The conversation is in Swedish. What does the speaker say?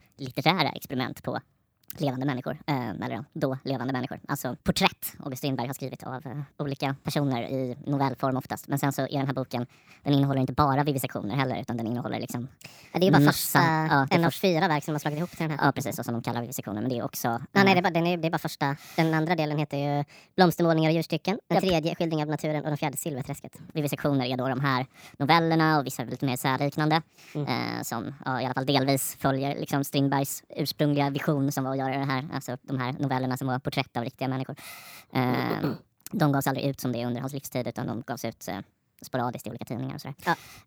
litterära experiment på levande människor, eller då levande människor. Alltså porträtt August Strindberg har skrivit av olika personer i novellform oftast. Men sen så är den här boken den innehåller inte bara vivisektioner heller, utan den innehåller liksom det är ju bara Massa. första ja, en först. av fyra verk som de har slagit ihop till den här. Ja, precis, så som de kallar Men det är också, ja, äh... nej, det är bara, det är också... första. Den andra delen heter ju Blomstermålningar och djurstycken. den tredje Skildring av naturen och den fjärde Silveträsket. Vivisektioner är då de här novellerna och vissa är lite mer särliknande. Mm. Eh, som ja, i alla fall delvis följer liksom Strindbergs ursprungliga vision, som var att göra det här alltså de här novellerna, som var porträtt av riktiga människor. Eh, mm. Mm. De gavs aldrig ut som det är under hans livstid, utan de gavs ut eh, sporadiskt i olika tidningar. och så där. Mm. Eh,